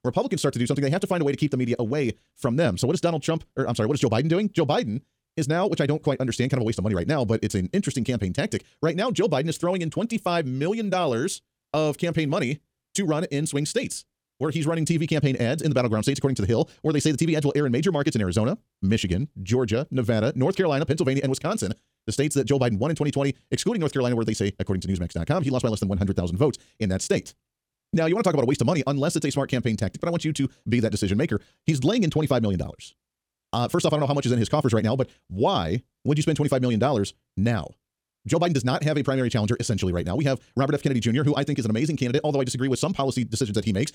Republicans start to do something, they have to find a way to keep the media away from them. So, what is Donald Trump, or I'm sorry, what is Joe Biden doing? Joe Biden is now, which I don't quite understand, kind of a waste of money right now, but it's an interesting campaign tactic. Right now, Joe Biden is throwing in $25 million of campaign money to run in swing states. Where he's running TV campaign ads in the battleground states, according to The Hill, where they say the TV ads will air in major markets in Arizona, Michigan, Georgia, Nevada, North Carolina, Pennsylvania, and Wisconsin, the states that Joe Biden won in 2020, excluding North Carolina, where they say, according to Newsmax.com, he lost by less than 100,000 votes in that state. Now, you want to talk about a waste of money unless it's a smart campaign tactic, but I want you to be that decision maker. He's laying in twenty-five million dollars. Uh, first off, I don't know how much is in his coffers right now, but why would you spend twenty-five million dollars now? Joe Biden does not have a primary challenger essentially right now. We have Robert F. Kennedy Jr., who I think is an amazing candidate, although I disagree with some policy decisions that he makes.